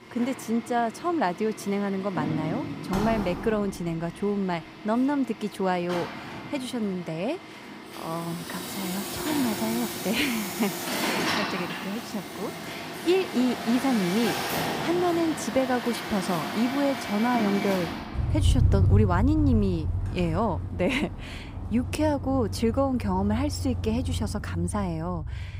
근데 진짜 처음 라디오 진행하는 거 맞나요? 정말 매끄러운 진행과 좋은 말, 넘넘 듣기 좋아요. 해주셨는데, 어, 감사해요. 처음 맞아요. 네. 갑자기 이렇게 해주셨고. 1, 2, 2사님이, 한나는 집에 가고 싶어서 2부에 전화 연결 해주셨던 우리 완희님이에요. 네. 유쾌하고 즐거운 경험을 할수 있게 해주셔서 감사해요.